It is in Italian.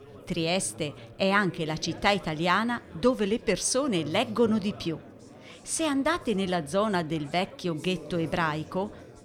Trieste è anche la città italiana dove le persone leggono di più. Se andate nella zona del vecchio ghetto ebraico,